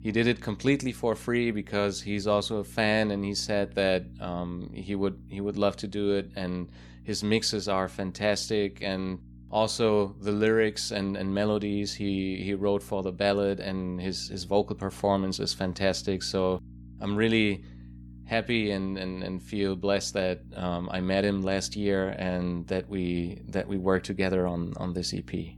he did it completely for free because he's also a fan and he said that um, he would he would love to do it and his mixes are fantastic and also the lyrics and and melodies he he wrote for the ballad and his his vocal performance is fantastic so i'm really happy and, and, and feel blessed that um, i met him last year and that we that we were together on on this ep